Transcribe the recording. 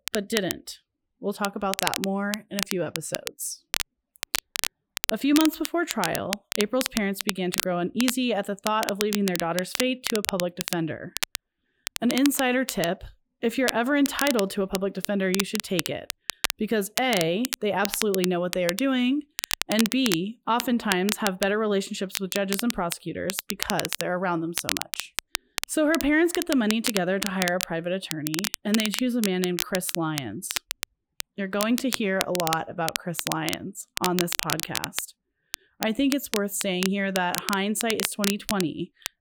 but didn't. We'll talk about that more in a few episodes. A few months before trial, April's parents began to grow uneasy at the thought of leaving their daughter's fate to a public defender. An insider tip, if you're ever entitled to a public defender, you should take it because A, they absolutely know what they are doing and b oftentimes have better relationships with judges and prosecutors because they're around them so much so her parents get the money together to hire a private attorney and they choose a man named chris lyons you're going to hear a lot about chris lyons on this podcast i think it's worth saying here that hindsight is 2020